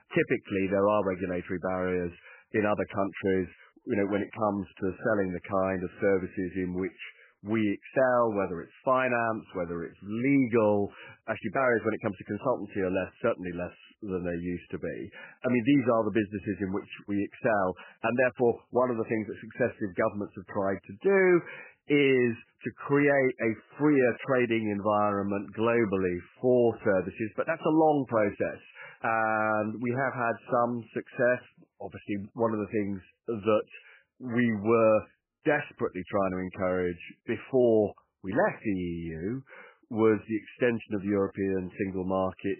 typically there are regulatory barriers in other countries you know when it comes to selling the kind of services in which we excel whether it's finance whether it's legal actually barriers when it comes to consultancy are less certainly less than they used to be i mean these are the businesses in which we excel and therefore one of the things that successive governments have tried to do is to create a freer trading environment globally for services but that's a long process and we have had some success obviously one of the things that we were desperately trying to encourage before we left the EU was the extension of the European single market